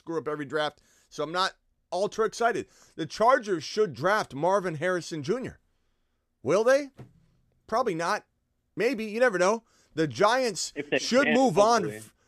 up every draft, so I'm not ultra excited. The Chargers should draft Marvin Harrison Jr. Will they? Probably not. Maybe. You never know. The Giants should can, move hopefully.